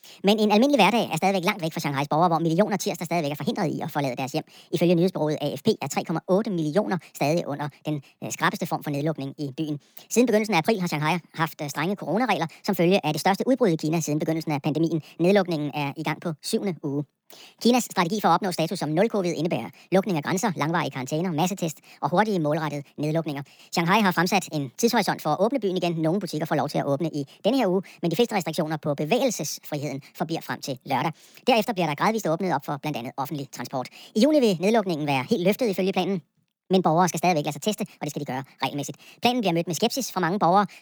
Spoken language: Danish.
Men en almindelig hverdag er stadigvæk langt væk for Shanghais borgere, hvor millioner tirsdag stadigvæk er forhindret i at forlade deres hjem. Ifølge nyhedsbyrået AFP er 3,8 millioner stadig under den skrappeste form for nedlukning i byen. Siden begyndelsen af april har Shanghai haft strenge coronaregler som følge af det største udbrud i Kina siden begyndelsen af pandemien. Nedlukningen er i gang på syvende uge. Kinas strategi for at opnå status som nul-covid indebærer lukning af grænser, langvarige karantæner, massetest og hurtige målrettede nedlukninger. Shanghai har fremsat en tidshorisont for at åbne byen igen. Nogle butikker får lov til at åbne i denne her uge, men de fleste restriktioner på bevægelsesfriheden forbliver frem til lørdag. Derefter bliver der gradvist åbnet op for blandt andet offentlig transport. I juni vil nedlukningen være helt løftet ifølge planen men borgere skal stadigvæk lade sig teste, og det skal de gøre regelmæssigt. Planen bliver mødt med skepsis fra mange borgere,